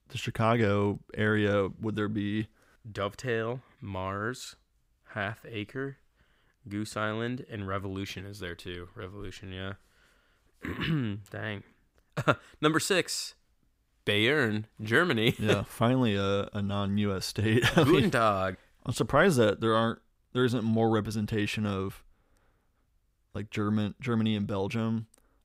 the Chicago area would there be? Dovetail Mars half acre goose island and revolution is there too revolution yeah dang number 6 bayern germany yeah finally a, a non us state Guten I mean, dog I'm surprised that there aren't there isn't more representation of like german germany and belgium